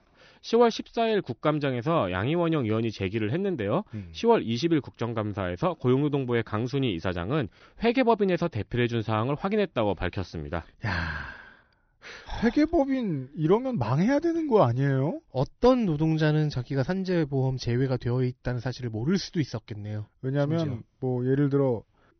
10월 14일 국감장에서 양희원 영 의원이 제기를 했는데요. 음. 10월 20일 국정감사에서 고용노동부의 강순희 이사장은 회계법인에서 대필해준 사항을 확인했다고 밝혔습니다. 이야 회계법인, 이러면 망해야 되는 거 아니에요? 어떤 노동자는 자기가 산재보험 제외가 되어 있다는 사실을 모를 수도 있었겠네요. 왜냐면, 하 뭐, 예를 들어,